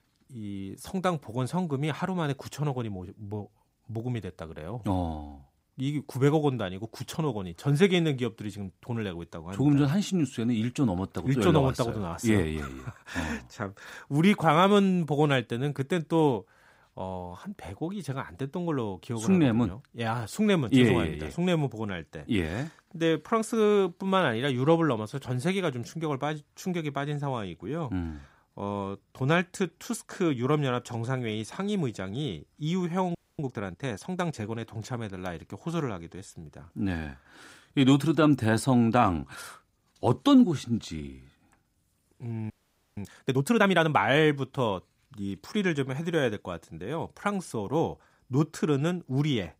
이 성당 복원 성금이 하루 만에 9,000억 원이 모금이 됐다 그래요. 어. 이게 900억 원도 아니고 9,000억 원이 전 세계에 있는 기업들이 지금 돈을 내고 있다고 하더라 조금 전 한신 뉴스에는 1조 넘었다고도 왔어요 예, 예, 예. 어. 참 우리 광화문 복원할 때는 그때 또 어한 100억이 제가 안 됐던 걸로 기억을 합니다. 숙내문, 예, 숙내문 죄송합니다. 예. 숙례문 복원할 때. 예. 근데 프랑스뿐만 아니라 유럽을 넘어서 전 세계가 좀 충격을 빠 충격이 빠진 상황이고요. 음. 어도널트 투스크 유럽연합 정상회의 상임의장이 EU 회원국들한테 성당 재건에 동참해달라 이렇게 호소를 하기도 했습니다. 네, 이 노트르담 대성당 어떤 곳인지. 음, 근데 노트르담이라는 말부터. 이 풀이를 좀 해드려야 될것 같은데요. 프랑스어로 노트르는 우리의